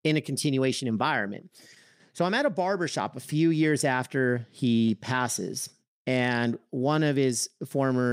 in a continuation environment. So I'm at a barbershop a few years after he passes. And one of his former